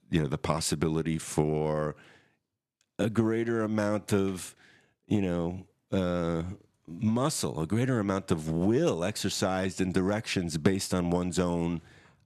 you know, the possibility for a greater amount of you know, uh, muscle, a greater amount of will exercised in directions based on one's own